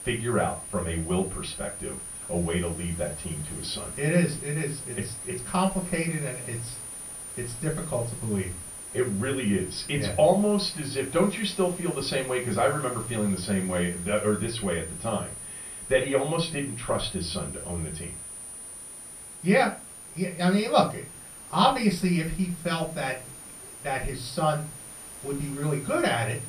figure out from a will perspective a way to leave that team to his son it is it is it's it's, it's complicated and it's it's difficult to believe it really is it's yeah. almost as if don't you still feel the same way cuz i remember feeling the same way or this way at the time that he almost didn't trust his son to own the team. Yeah, yeah. I mean, look. It, obviously, if he felt that that his son would be really good at it,